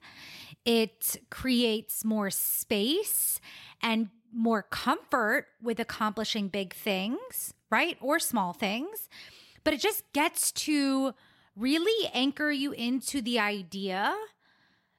It creates more space and more comfort with accomplishing big things, right? Or small things. But it just gets to really anchor you into the idea.